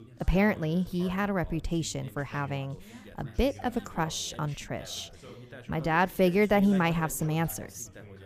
Apparently, he had a reputation for having a bit of a crush on Trish. My dad figured that he might have some answers.